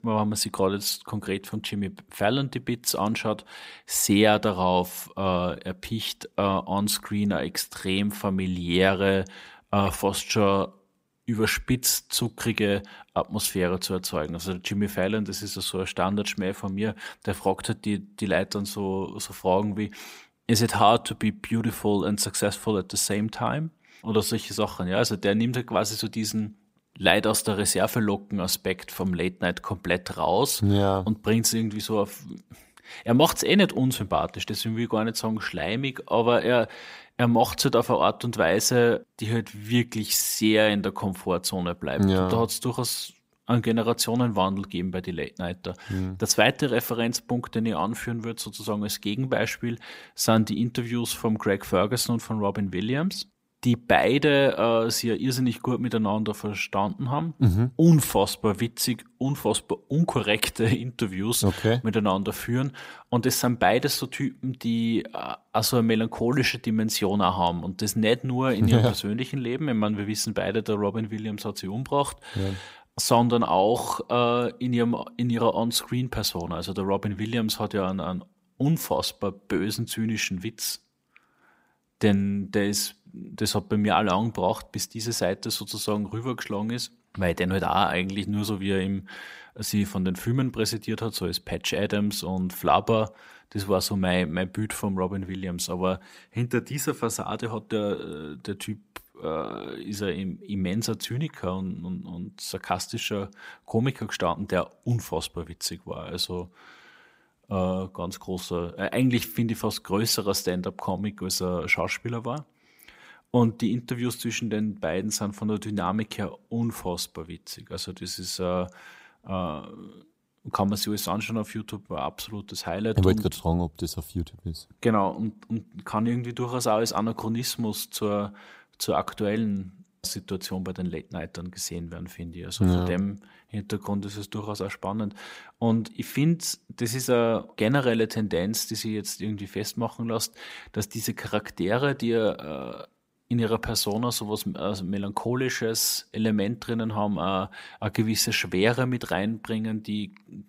man, wenn man sich gerade jetzt konkret von Jimmy Fallon die Bits anschaut, sehr darauf uh, erpicht, uh, on-screen eine extrem familiäre, uh, fast schon überspitzt zuckrige Atmosphäre zu erzeugen. Also, Jimmy Fallon, das ist so ein Standardschmäh von mir, der fragt halt die, die Leute dann so, so Fragen wie, Is it hard to be beautiful and successful at the same time? Oder solche Sachen, ja. Also der nimmt halt quasi so diesen Leid-aus-der-Reserve-Locken-Aspekt vom Late-Night komplett raus ja. und bringt es irgendwie so auf... Er macht es eh nicht unsympathisch, das will ich gar nicht sagen schleimig, aber er, er macht es halt auf eine Art und Weise, die halt wirklich sehr in der Komfortzone bleibt. Ja. Und da hat es durchaus einen Generationenwandel geben bei die Late Nighter. Ja. Der zweite Referenzpunkt, den ich anführen würde, sozusagen als Gegenbeispiel, sind die Interviews von Greg Ferguson und von Robin Williams, die beide sich äh, irrsinnig gut miteinander verstanden haben, mhm. unfassbar witzig, unfassbar unkorrekte Interviews okay. miteinander führen und es sind beide so Typen, die äh, also eine melancholische Dimension auch haben und das nicht nur in ihrem ja. persönlichen Leben, wenn man wir wissen beide, der Robin Williams hat sie umbracht. Ja sondern auch äh, in, ihrem, in ihrer On-Screen-Persona. Also der Robin Williams hat ja einen, einen unfassbar bösen zynischen Witz, denn der ist das hat bei mir alle gebraucht, bis diese Seite sozusagen rübergeschlagen ist. Weil der nur da eigentlich nur so wie er sie von den Filmen präsentiert hat, so als Patch Adams und Flapper. Das war so mein, mein Bild vom Robin Williams, aber hinter dieser Fassade hat der, der Typ ist ein immenser Zyniker und, und, und sarkastischer Komiker gestanden, der unfassbar witzig war. Also äh, ganz großer, äh, eigentlich finde ich fast größerer Stand-up-Comic als er Schauspieler war. Und die Interviews zwischen den beiden sind von der Dynamik her unfassbar witzig. Also, das ist, äh, äh, kann man sich alles anschauen auf YouTube, war absolutes Highlight. Ich wollte gerade fragen, ob das auf YouTube ist. Genau, und, und kann irgendwie durchaus auch als Anachronismus zur zur aktuellen Situation bei den Late-Nightern gesehen werden, finde ich. Also ja. von dem Hintergrund ist es durchaus auch spannend. Und ich finde, das ist eine generelle Tendenz, die sich jetzt irgendwie festmachen lässt, dass diese Charaktere, die in ihrer Persona so was, also melancholisches Element drinnen haben, eine, eine gewisse Schwere mit reinbringen, die